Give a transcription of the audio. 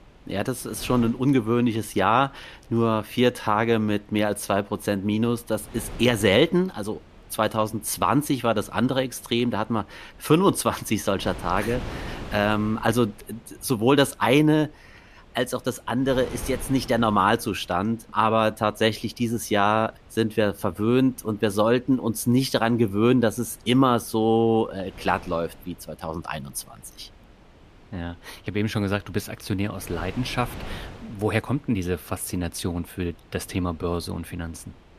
Ja, das ist schon ein ungewöhnliches Jahr. Nur vier Tage mit mehr als zwei Prozent Minus. Das ist eher selten. Also 2020 war das andere Extrem. Da hatten wir 25 solcher Tage. also sowohl das eine als auch das andere ist jetzt nicht der Normalzustand, aber tatsächlich, dieses Jahr sind wir verwöhnt und wir sollten uns nicht daran gewöhnen, dass es immer so äh, glatt läuft wie 2021. Ja, ich habe eben schon gesagt, du bist Aktionär aus Leidenschaft. Woher kommt denn diese Faszination für das Thema Börse und Finanzen?